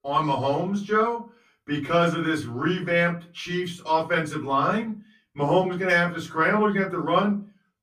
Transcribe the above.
on Mahomes, Joe, because of this revamped Chiefs offensive line. Mahomes is going to have to scramble. He's going to have to run.